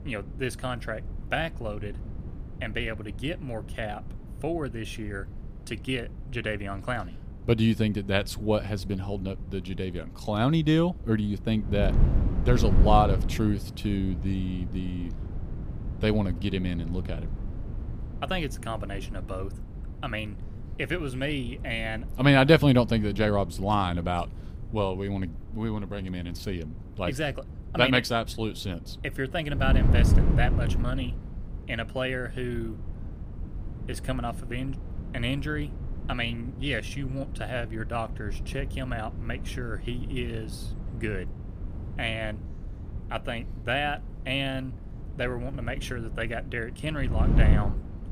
you know, this contract backloaded, and be able to get more cap for this year to get Jadavion Clowney. But do you think that that's what has been holding up the Jadavion Clowney deal, or do you think that? There's a lot of truth to the the, they want to get him in and look at him. I think it's a combination of both. I mean, if it was me, and I mean, I definitely don't think that J. Rob's lying about. Well, we want to we want to bring him in and see him. Like exactly I that mean, makes absolute sense. If you're thinking about investing that much money in a player who is coming off of in, an injury, I mean, yes, you want to have your doctors check him out, make sure he is good and i think that and they were wanting to make sure that they got derek henry locked down